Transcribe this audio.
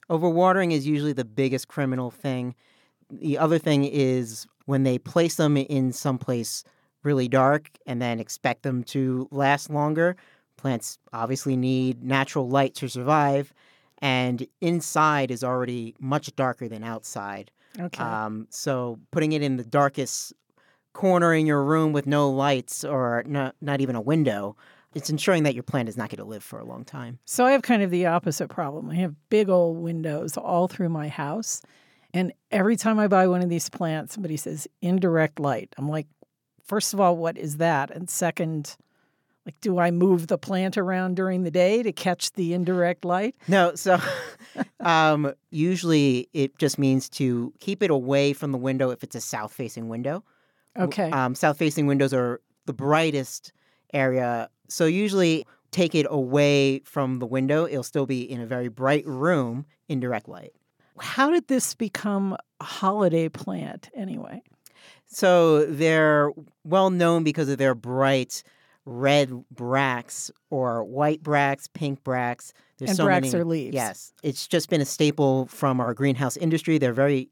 Overwatering is usually the biggest criminal thing. The other thing is when they place them in someplace really dark and then expect them to last longer. Plants obviously need natural light to survive. And inside is already much darker than outside. Okay. Um, so putting it in the darkest. Corner in your room with no lights or not, not even a window, it's ensuring that your plant is not going to live for a long time. So, I have kind of the opposite problem. I have big old windows all through my house. And every time I buy one of these plants, somebody says indirect light. I'm like, first of all, what is that? And second, like, do I move the plant around during the day to catch the indirect light? No. So, um, usually it just means to keep it away from the window if it's a south facing window. Okay. Um, South facing windows are the brightest area. So, usually take it away from the window. It'll still be in a very bright room in direct light. How did this become a holiday plant, anyway? So, they're well known because of their bright red bracts or white bracts, pink bracts. there's and so many. Or leaves. yes, it's just been a staple from our greenhouse industry. they're very